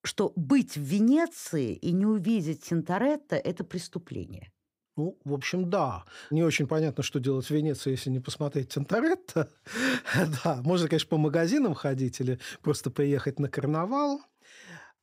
что быть в Венеции и не увидеть Тинторетто – это преступление. Ну, в общем, да. Не очень понятно, что делать в Венеции, если не посмотреть Тентарет. Да, можно, конечно, по магазинам ходить или просто поехать на карнавал.